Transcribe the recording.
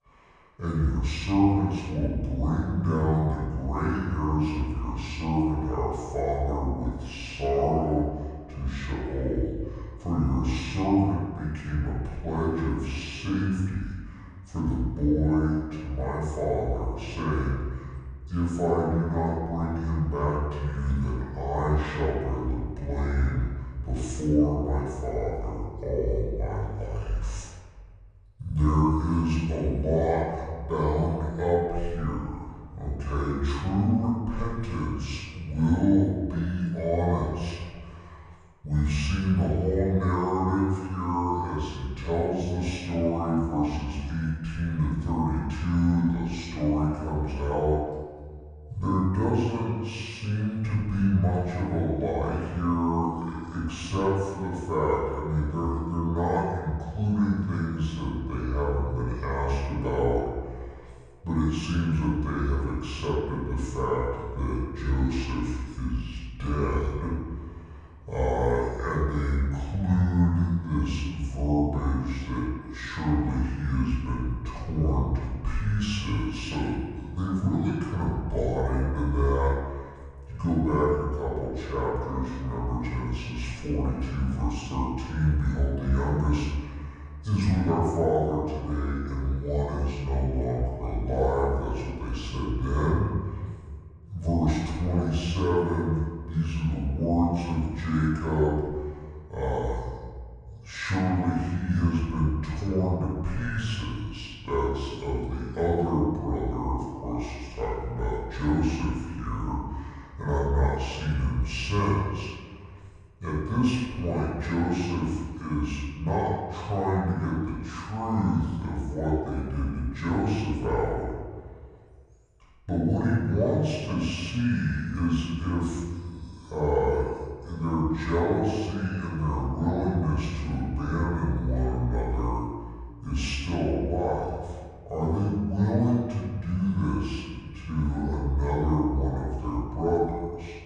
And your servants will bring down the gray hairs of your servant our father with sorrow to Shaol. For your servant became a pledge of safety for the boy to my father, saying, If I do not bring him back to you, then I shall bear the blame before my father all my life. There is a lot bound up here, okay? True repentance will be honest. We've seen the whole narrative here as he tells the story in verses 18 to 32. The story comes out. There doesn't seem to be much of a lie here, except for the fact, I mean, they're, they're not including things that they haven't been asked about, but it seems that they have accepted the fact that Joseph is dead. Uh, and they include this verbiage that surely he has been torn to pieces. So they've really kind of bought into that. You go back a couple chapters, remember Genesis 42, verse 13. Behold, the youngest is with our father today, and one is no longer alive. That's what they said then. Verse 27, these are the words of Jacob. Uh, Surely he has been torn to pieces. That's of the other brother. Of course, he's talking about Joseph here, and I've not seen him since. At this point, Joseph is not trying to get the truth of what they did to Joseph out. But what he wants to see is if uh, their jealousy and their willingness to abandon one another is still alive. Are they willing to do this to another one of their brothers?